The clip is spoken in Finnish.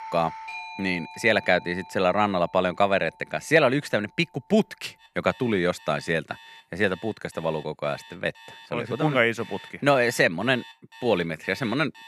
niin siellä käytiin sitten siellä rannalla paljon kavereiden kanssa. Siellä oli yksi tämmöinen pikku putki, joka tuli jostain sieltä ja sieltä putkesta valuu koko ajan sitten vettä. Onko kuinka, kuinka iso putki? No semmoinen puoli metriä, semmoinen...